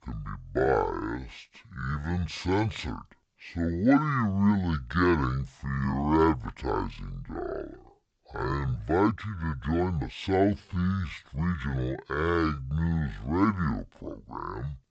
can be biased, even censored. So, what are you really getting for your advertising dollar? I invite you to join the Southeast Regional Ag News Radio program